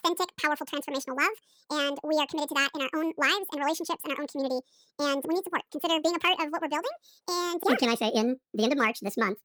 powerful transformational love and we are committed to that in our own lives and relationships and our own community and we need support consider being a part of what we're building and yeah and can i say in the end of march this month